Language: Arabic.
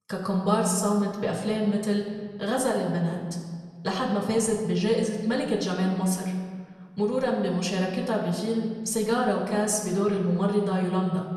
ككمبار صامت بأفلام مثل غزل البنات لحد ما فازت بجائزة ملكة جمال مصر مرورا بمشاركتها بفيلم سيجاره وكاس بدور الممرضه يولاندا